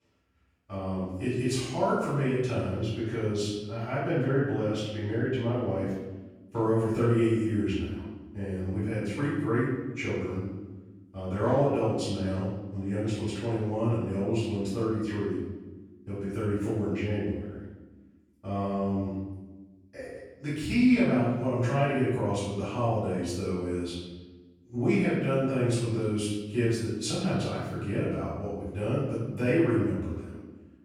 Um, it, it's hard for me at times because I, I've been very blessed to be married to my wife for over 38 years now. And we've had three great children. Uh, they're all adults now. The youngest one's 21, and the oldest one's 33. He'll be 34 in January. Um, the key about what I'm trying to get across with the holidays, though, is we have done things with those kids that sometimes I forget about what we've done, but they remember them